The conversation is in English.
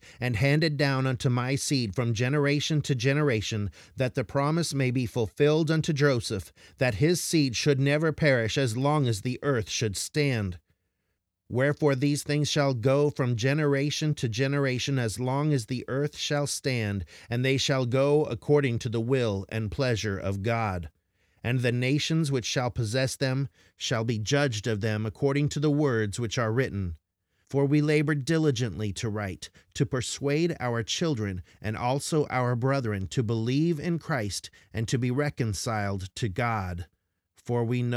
and handed down unto my seed from generation to generation, that the promise may be fulfilled unto Joseph, that his seed should never perish as long as the earth should stand. Wherefore these things shall go from generation to generation as long as the earth shall stand, and they shall go according to the will and pleasure of God. And the nations which shall possess them shall be judged of them according to the words which are written. For we labor diligently to write, to persuade our children and also our brethren to believe in Christ and to be reconciled to God. For we